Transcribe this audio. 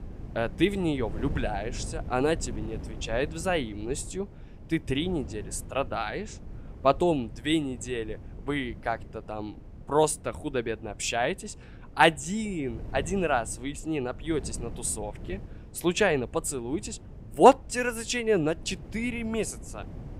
ты в нее влюбляешься, она тебе не отвечает взаимностью, ты три недели страдаешь, потом две недели вы как-то там просто худо-бедно общаетесь, один, один раз вы с ней напьетесь на тусовке, случайно поцелуетесь, вот тебе развлечения на четыре месяца.